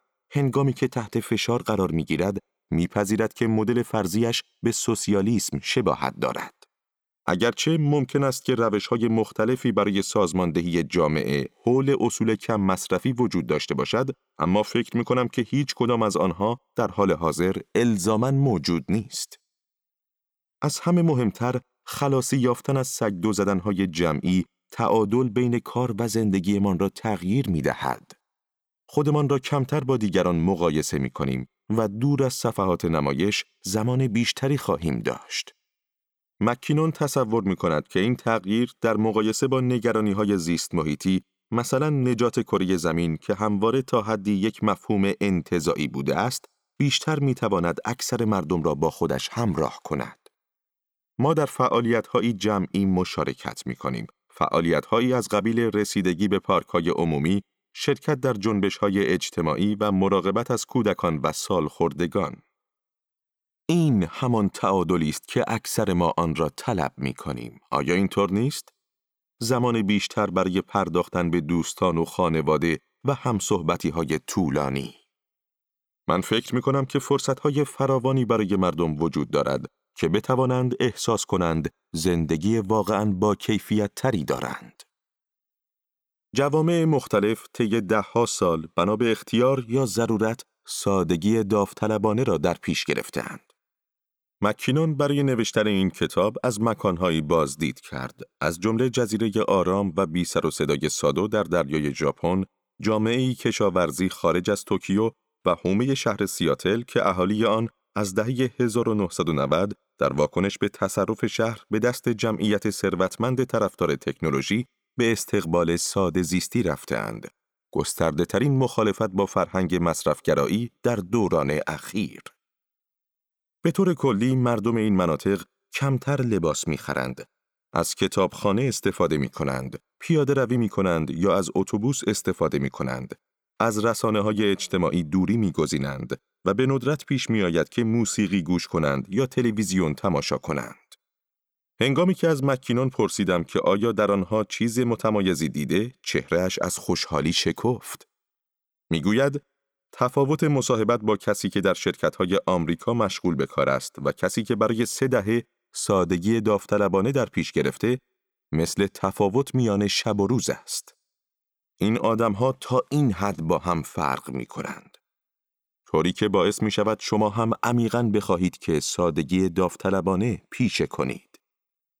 هنگامی که تحت فشار قرار میگیرد میپذیرد که مدل فرضیش به سوسیالیسم شباهت دارد اگرچه ممکن است که روش های مختلفی برای سازماندهی جامعه حول اصول کم مصرفی وجود داشته باشد اما فکر می کنم که هیچ کدام از آنها در حال حاضر الزامن موجود نیست از همه مهمتر خلاصی یافتن از سگ دو جمعی تعادل بین کار و زندگیمان را تغییر می دهد. خودمان را کمتر با دیگران مقایسه می و دور از صفحات نمایش زمان بیشتری خواهیم داشت. مکینون تصور می کند که این تغییر در مقایسه با نگرانی های زیست محیطی مثلا نجات کره زمین که همواره تا حدی یک مفهوم انتظاعی بوده است بیشتر می اکثر مردم را با خودش همراه کند. ما در فعالیت های جمعی مشارکت می کنیم. فعالیت هایی از قبیل رسیدگی به پارک های عمومی شرکت در جنبش های اجتماعی و مراقبت از کودکان و سال خوردگان. این همان تعادلی است که اکثر ما آن را طلب می کنیم. آیا اینطور نیست؟ زمان بیشتر برای پرداختن به دوستان و خانواده و هم صحبتی های طولانی. من فکر می کنم که فرصت های فراوانی برای مردم وجود دارد که بتوانند احساس کنند زندگی واقعا با کیفیت تری دارند. جوامع مختلف طی دهها سال بنا به اختیار یا ضرورت سادگی داوطلبانه را در پیش گرفتهاند. مکینون برای نوشتن این کتاب از مکانهایی بازدید کرد از جمله جزیره آرام و بیسر صدای سادو در دریای ژاپن جامعه کشاورزی خارج از توکیو و حومه شهر سیاتل که اهالی آن از دهه 1990 در واکنش به تصرف شهر به دست جمعیت ثروتمند طرفدار تکنولوژی به استقبال ساده زیستی رفته اند گسترده ترین مخالفت با فرهنگ مصرفگرایی در دوران اخیر. به طور کلی مردم این مناطق کمتر لباس می خرند. از کتابخانه استفاده می کنند، پیاده روی می کنند یا از اتوبوس استفاده می کنند. از رسانه های اجتماعی دوری می و به ندرت پیش می آید که موسیقی گوش کنند یا تلویزیون تماشا کنند. هنگامی که از مکینون پرسیدم که آیا در آنها چیز متمایزی دیده، چهرهش از خوشحالی شکفت. میگوید تفاوت مصاحبت با کسی که در شرکت‌های آمریکا مشغول به کار است و کسی که برای سه دهه سادگی داوطلبانه در پیش گرفته، مثل تفاوت میان شب و روز است. این آدم ها تا این حد با هم فرق کنند. طوری که باعث می شود شما هم عمیقاً بخواهید که سادگی داوطلبانه پیشه کنید.